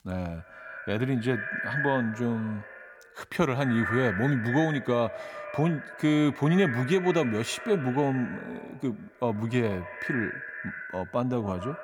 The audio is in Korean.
네. 애들이 이제 한번 좀 흡혈을 한 이후에 몸이 무거우니까 본, 그 본인의 그본 무게보다 몇십 배 무거운 그 어, 무게의 피를 어, 빤다고 하죠.